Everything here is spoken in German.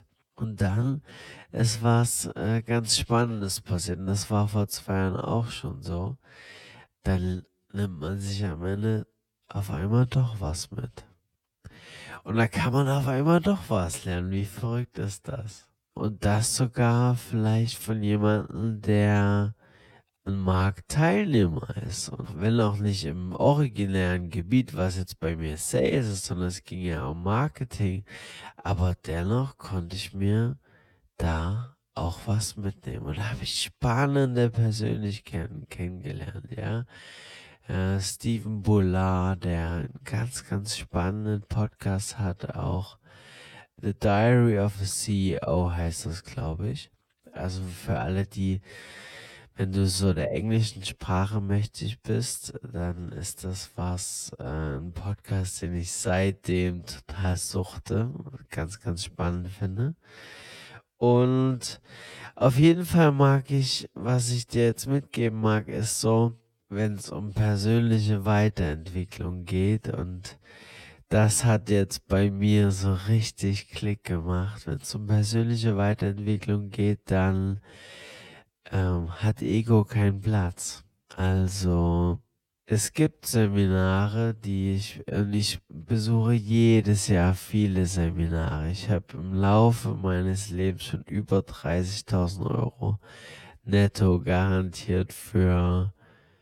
und dann ist was äh, ganz Spannendes passiert und das war vor zwei Jahren auch schon so. Dann nimmt man sich am Ende auf einmal doch was mit. Und da kann man auf einmal doch was lernen. Wie verrückt ist das? Und das sogar vielleicht von jemandem, der ein Marktteilnehmer ist. Und wenn auch nicht im originären Gebiet, was jetzt bei mir Sales ist, sondern es ging ja um Marketing. Aber dennoch konnte ich mir da auch was mitnehmen. Und da habe ich spannende Persönlichkeiten kennengelernt. ja äh, Steven Bullard, der einen ganz, ganz spannenden Podcast hat, auch The Diary of a CEO heißt das, glaube ich. Also, für alle, die, wenn du so der englischen Sprache mächtig bist, dann ist das was, äh, ein Podcast, den ich seitdem total suchte, ganz, ganz spannend finde. Und auf jeden Fall mag ich, was ich dir jetzt mitgeben mag, ist so, wenn es um persönliche Weiterentwicklung geht, und das hat jetzt bei mir so richtig Klick gemacht, wenn es um persönliche Weiterentwicklung geht, dann ähm, hat Ego keinen Platz. Also. Es gibt Seminare, die ich, und ich besuche jedes Jahr viele Seminare. Ich habe im Laufe meines Lebens schon über 30.000 Euro netto garantiert für